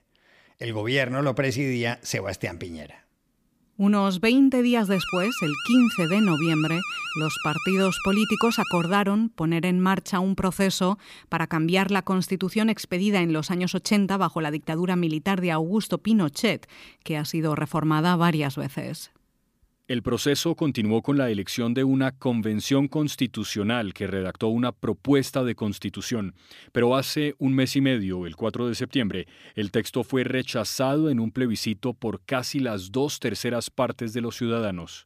El gobierno lo presidía Sebastián Piñera. Unos 20 días después, el 15 de noviembre, los partidos políticos acordaron poner en marcha un proceso para cambiar la constitución expedida en los años 80 bajo la dictadura militar de Augusto Pinochet, que ha sido reformada varias veces. El proceso continuó con la elección de una convención constitucional que redactó una propuesta de constitución, pero hace un mes y medio, el 4 de septiembre, el texto fue rechazado en un plebiscito por casi las dos terceras partes de los ciudadanos.